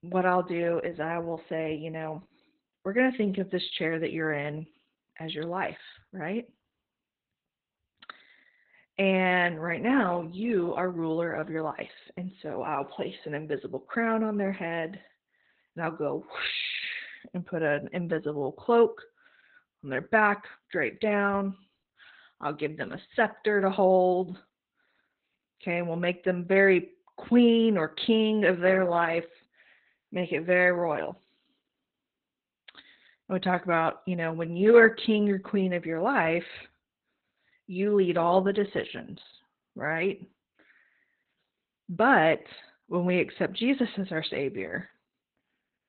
what I'll do is I will say, you know, we're going to think of this chair that you're in as your life, right? And right now, you are ruler of your life. And so I'll place an invisible crown on their head. And I'll go whoosh and put an invisible cloak on their back, draped down. I'll give them a scepter to hold. Okay, we'll make them very queen or king of their life, make it very royal. And we talk about, you know, when you are king or queen of your life. You lead all the decisions, right? But when we accept Jesus as our Savior,